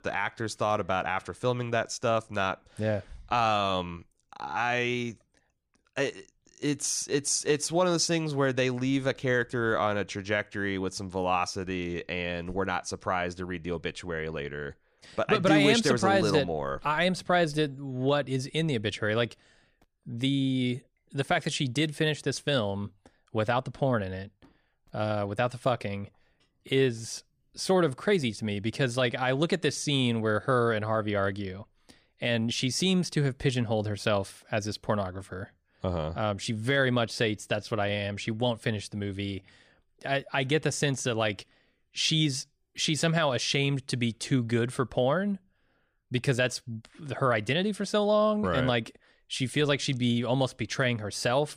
the actors thought about after filming that stuff not yeah um i, I it's it's it's one of those things where they leave a character on a trajectory with some velocity and we're not surprised to read the obituary later but, but I but do I wish am surprised there was a little at, more. I am surprised at what is in the obituary, like the the fact that she did finish this film without the porn in it, uh, without the fucking, is sort of crazy to me because like I look at this scene where her and Harvey argue, and she seems to have pigeonholed herself as this pornographer. Uh-huh. Um, she very much states that's what I am. She won't finish the movie. I, I get the sense that like she's. She's somehow ashamed to be too good for porn, because that's her identity for so long, right. and like she feels like she'd be almost betraying herself